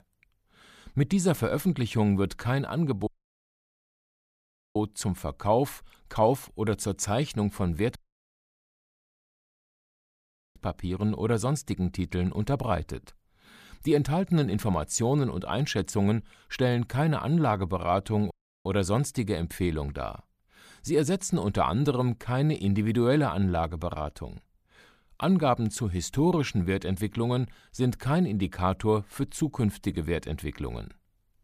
Mit dieser Veröffentlichung wird kein Angebot zum Verkauf, Kauf oder zur Zeichnung von Wertpapieren oder sonstigen Titeln unterbreitet. Die enthaltenen Informationen und Einschätzungen stellen keine Anlageberatung oder sonstige Empfehlung dar. Sie ersetzen unter anderem keine individuelle Anlageberatung. Angaben zu historischen Wertentwicklungen sind kein Indikator für zukünftige Wertentwicklungen.